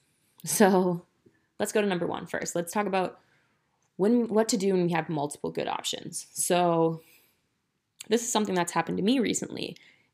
So let's go to number one first let's talk about when what to do when you have multiple good options so this is something that's happened to me recently